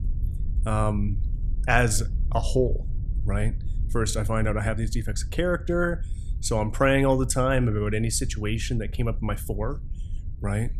um, as a whole, right? First, I find out I have these defects of character. So I'm praying all the time about any situation that came up in my four, right?